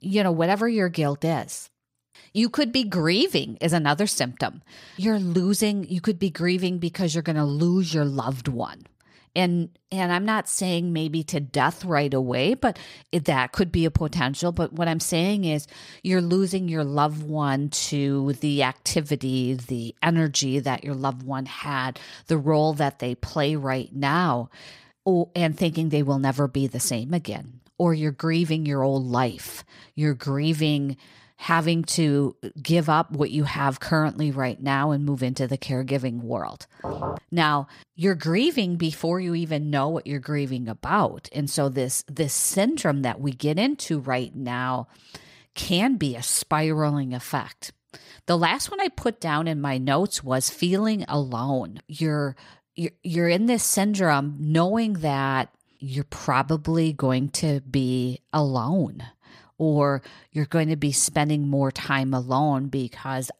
You know, whatever your guilt is, you could be grieving, is another symptom. You're losing, you could be grieving because you're going to lose your loved one and and i'm not saying maybe to death right away but it, that could be a potential but what i'm saying is you're losing your loved one to the activity the energy that your loved one had the role that they play right now oh, and thinking they will never be the same again or you're grieving your old life you're grieving having to give up what you have currently right now and move into the caregiving world now, you're grieving before you even know what you're grieving about, and so this, this syndrome that we get into right now can be a spiraling effect. The last one I put down in my notes was feeling alone. You're you're in this syndrome knowing that you're probably going to be alone. Or you're going to be spending more time alone because